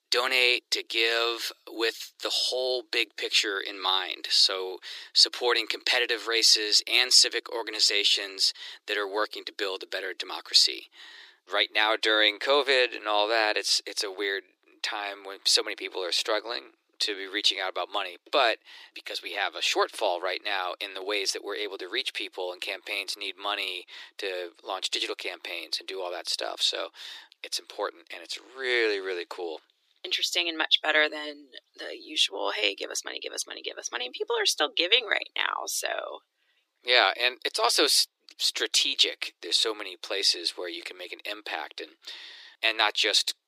donate, to give with the whole big picture in mind. So, supporting competitive races and civic organizations that are working to build a better democracy right now during covid and all that it's it's a weird time when so many people are struggling to be reaching out about money but because we have a shortfall right now in the ways that we're able to reach people and campaigns need money to launch digital campaigns and do all that stuff so it's important and it's really really cool interesting and much better than the usual hey give us money give us money give us money and people are still giving right now so yeah, and it's also strategic. There's so many places where you can make an impact and, and not just